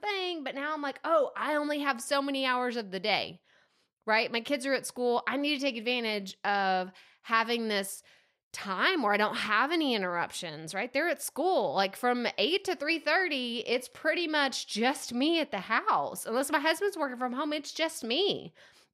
thing. But now I'm like, oh, I only have so many hours of the day, right? My kids are at school. I need to take advantage of having this time where i don't have any interruptions right they're at school like from 8 to 3.30 it's pretty much just me at the house unless my husband's working from home it's just me